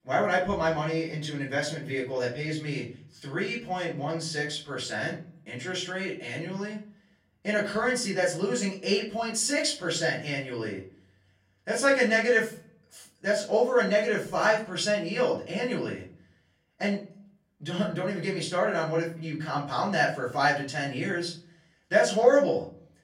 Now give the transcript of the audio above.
why would I put my money into an investment vehicle that pays me 3.16% interest rate annually in a currency that's losing 8.6% annually that's like a negative that's over a negative 5% yield annually and don't, don't even get me started on what if you compound that for five to 10 years? That's horrible.